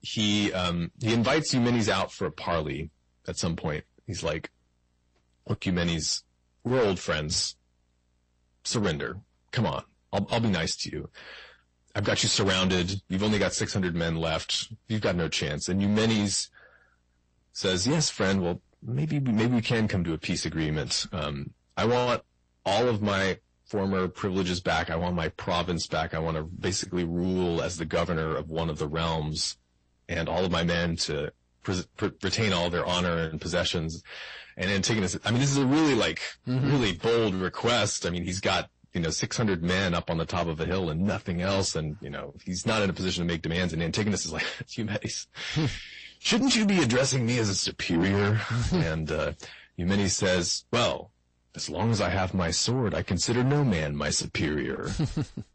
he um, he invites Eumenes out for a parley. At some point, he's like, "Look, Eumenes, we're old friends. Surrender. Come on. I'll I'll be nice to you. I've got you surrounded. You've only got 600 men left. You've got no chance. And Eumenes." says yes friend well maybe we maybe we can come to a peace agreement um i want all of my former privileges back i want my province back i want to basically rule as the governor of one of the realms and all of my men to pre- pre- retain all their honor and possessions and antigonus i mean this is a really like mm-hmm. really bold request i mean he's got you know 600 men up on the top of a hill and nothing else and you know he's not in a position to make demands and antigonus is like you may his- Shouldn't you be addressing me as a superior? Mm-hmm. And he uh, says, "Well, as long as I have my sword, I consider no man my superior."